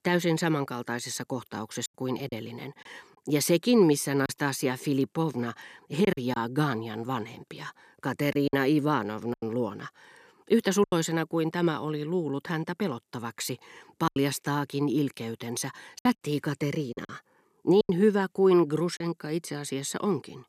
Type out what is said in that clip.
täysin samankaltaisessa kohtauksessa kuin edellinen. Ja sekin, missä Nastasia Filipovna herjaa Ganjan vanhempia, Katerina Ivanovnan luona. Yhtä suloisena kuin tämä oli luullut häntä pelottavaksi, paljastaakin ilkeytensä, sättii Kateriinaa. Niin hyvä kuin Grusenka itse asiassa onkin.